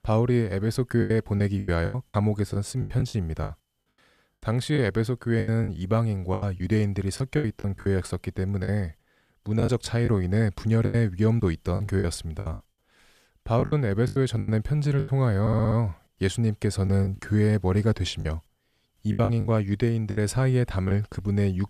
바울이 에베소 교회에 보내기 위하여 감옥에서 쓴 편지입니다. 당시 에베소 교회는 이방인과 유대인들이 섞여 있던 교회였었기 때문에 문화적 차이로 인해 분열의 위험도 있던 교회였습니다. 바울은 에베소에 전하는 편지를 통하여 예수님께서는 교회의 머리가 되시며 이방인과 유대인들의 사이에 담을 그분의